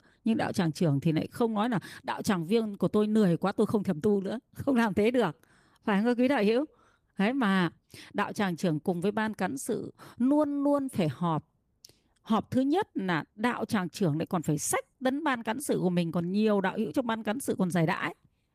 nhưng đạo tràng trưởng thì lại không nói là đạo tràng viên của tôi nười quá tôi không thèm tu nữa không làm thế được phải không quý đại hữu Đấy mà đạo tràng trưởng cùng với ban cán sự luôn luôn phải họp họp thứ nhất là đạo tràng trưởng lại còn phải sách tấn ban cán sự của mình còn nhiều đạo hữu trong ban cán sự còn dày đãi